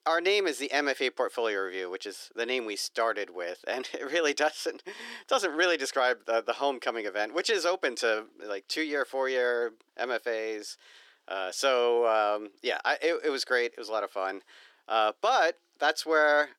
our name is the MFA Portfolio Review, which is the name we started with, and it really doesn't it doesn't really describe the, the homecoming event, which is open to like two year, four year MFAs. Uh, so um, yeah I, it, it was great it was a lot of fun uh, but that's where